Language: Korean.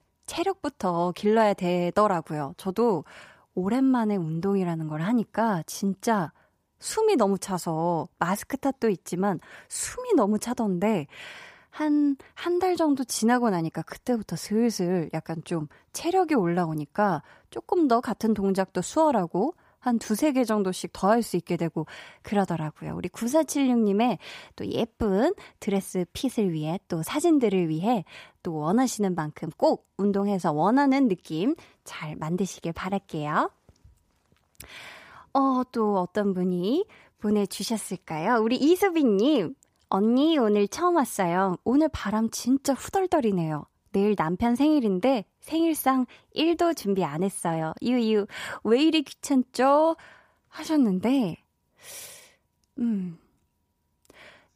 체력부터 길러야 되더라고요. 저도, 오랜만에 운동이라는 걸 하니까 진짜 숨이 너무 차서 마스크 탓도 있지만 숨이 너무 차던데 한한달 정도 지나고 나니까 그때부터 슬슬 약간 좀 체력이 올라오니까 조금 더 같은 동작도 수월하고 한 두세 개 정도씩 더할수 있게 되고 그러더라고요. 우리 9476님의 또 예쁜 드레스 핏을 위해 또 사진들을 위해 또 원하시는 만큼 꼭 운동해서 원하는 느낌 잘 만드시길 바랄게요. 어, 또 어떤 분이 보내주셨을까요? 우리 이수빈님, 언니 오늘 처음 왔어요. 오늘 바람 진짜 후덜덜이네요. 내일 남편 생일인데. 생일상 1도 준비 안 했어요. 유유, 왜 이리 귀찮죠? 하셨는데, 음.